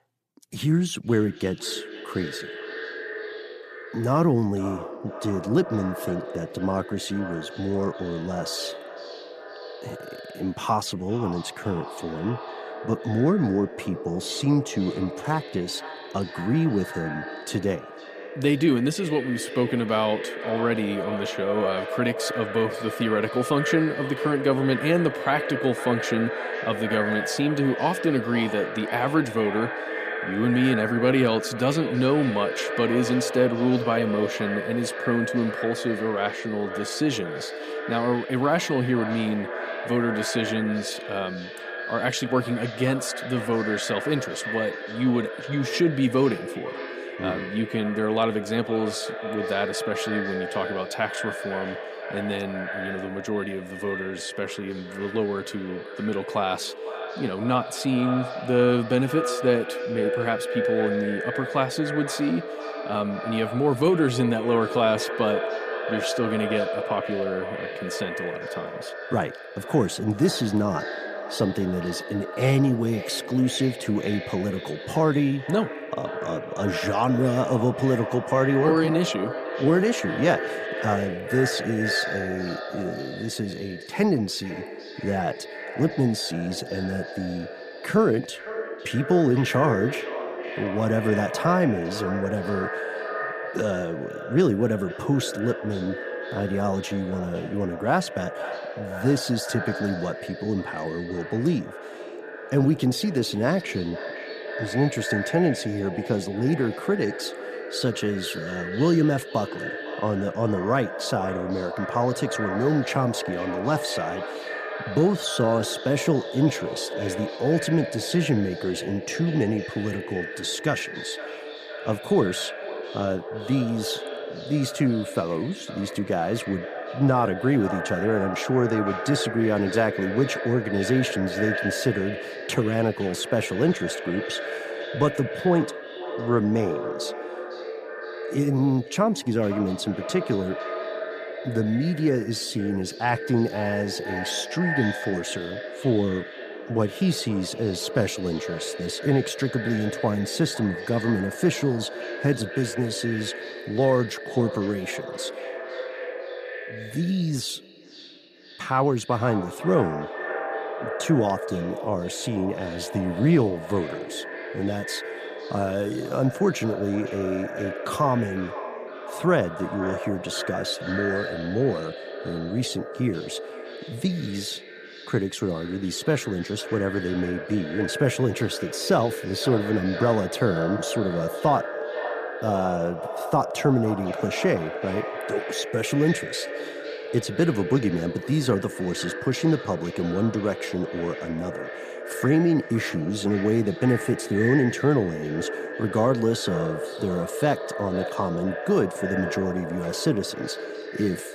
Here's where it gets crazy. Not only did Lippmann think that democracy was more or less impossible in its current form, but more and more people seem to, in practice, agree with him today. They do. And this is what we've spoken about already on the show. Uh, critics of both the theoretical function of the current government and the practical function of the government seem to often agree that the average voter, you and me and everybody else, doesn't know much but is instead ruled by emotion and is prone to impulsive, irrational decisions. Now, ir- irrational here would mean voter decisions. Um, are actually working against the voter's self-interest. What you would, you should be voting for. Mm-hmm. Uh, you can. There are a lot of examples with that, especially when you talk about tax reform. And then you know, the majority of the voters, especially in the lower to the middle class, you know, not seeing the benefits that may perhaps people in the upper classes would see. Um, and you have more voters in that lower class, but you're still going to get a popular uh, consent a lot of times. Right. Of course. And this is not something that is in any way exclusive to a political party no a, a, a genre of a political party or, or an issue or an issue yeah uh, this is a uh, this is a tendency that lipman sees and that the current people in charge whatever that time is and whatever uh, really whatever post-lipman ideology you want to you want to grasp at this is typically what people in power will believe. And we can see this in action. There's an interesting tendency here because later critics, such as uh, William F. Buckley on the on the right side of American politics or Noam Chomsky on the left side, both saw special interest as the ultimate decision makers in too many political discussions. Of course, uh, these these two fellows, these two guys would, not agree with each other, and I'm sure they would disagree on exactly which organizations they considered tyrannical special interest groups. But the point remains. In Chomsky's arguments in particular, the media is seen as acting as a street enforcer for what he sees as special interests this inextricably entwined system of government officials, heads of businesses, large corporations. These powers behind the throne too often are seen as the real voters, and that's uh, unfortunately a, a common thread that you will hear discussed more and more in recent years. These critics would argue these special interests, whatever they may be, and special interest itself is sort of an umbrella term, sort of a thought. Uh, thought-terminating cliche, right? Oh, special interest. It's a bit of a boogeyman, but these are the forces pushing the public in one direction or another, framing issues in a way that benefits their own internal aims, regardless of their effect on the common good for the majority of U.S. citizens. If